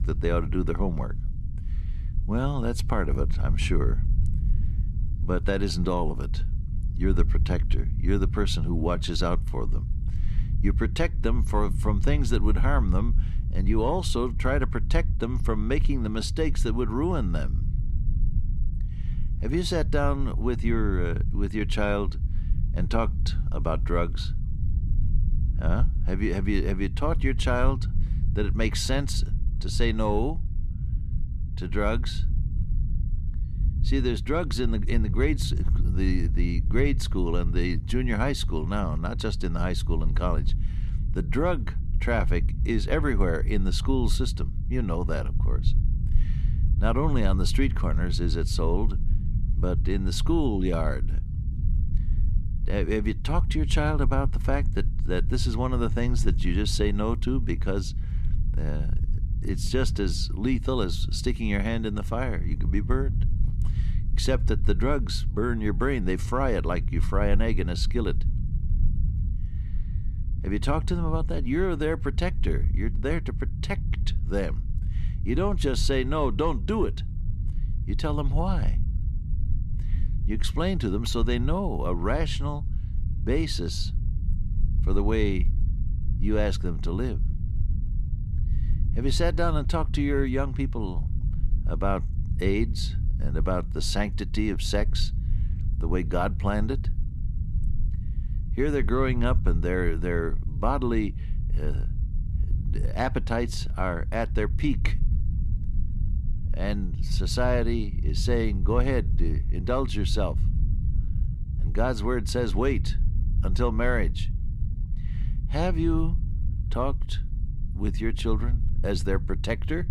that they ought to do their homework. Well, that's part of it, I'm sure. But that isn't all of it. You're the protector. You're the person who watches out for them. You protect them for, from things that would harm them, and you also try to protect them from making the mistakes that would ruin them. Have you sat down with your, uh, with your child and talked about drugs? Huh? Have, you, have, you, have you taught your child that it makes sense to say no to drugs? See, there's drugs in the in the grade the, the grade school and the junior high school now, not just in the high school and college. The drug traffic is everywhere in the school system. You know that, of course. Not only on the street corners is it sold, but in the schoolyard. Have you talked to your child about the fact that that this is one of the things that you just say no to because uh, it's just as lethal as sticking your hand in the fire. You could be burned. Except that the drugs burn your brain. They fry it like you fry an egg in a skillet. Have you talked to them about that? You're their protector. You're there to protect them. You don't just say, no, don't do it. You tell them why. You explain to them so they know a rational basis for the way you ask them to live. Have you sat down and talked to your young people about AIDS? And about the sanctity of sex, the way God planned it. Here they're growing up and their, their bodily uh, appetites are at their peak. And society is saying, go ahead, indulge yourself. And God's word says, wait until marriage. Have you talked with your children as their protector?